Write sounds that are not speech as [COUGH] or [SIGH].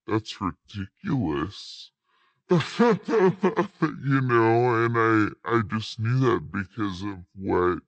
That's ridiculous, [LAUGHS] you know. And I, I, just knew that because of what